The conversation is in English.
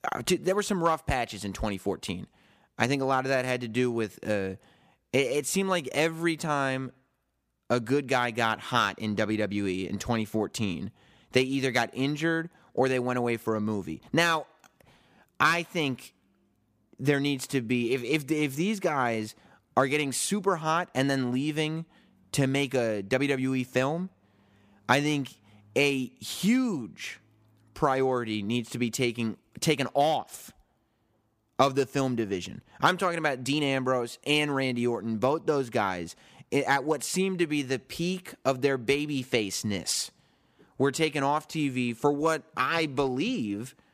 for WWE, there were some rough patches in 2014. I think a lot of that had to do with. Uh, it seemed like every time a good guy got hot in WWE in 2014, they either got injured or they went away for a movie. Now, I think there needs to be if if, if these guys are getting super hot and then leaving. To make a WWE film, I think a huge priority needs to be taking, taken off of the film division. I'm talking about Dean Ambrose and Randy Orton, both those guys, at what seemed to be the peak of their baby faceness, were taken off TV for what I believe.